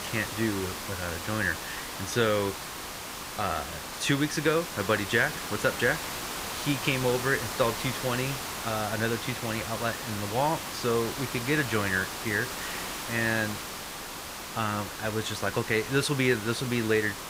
can't do without a joiner. And so uh, two weeks ago, my buddy Jack, what's up, Jack? He came over, installed 220. Uh, another 220 outlet in the wall so we could get a joiner here and um i was just like okay this will be this will be later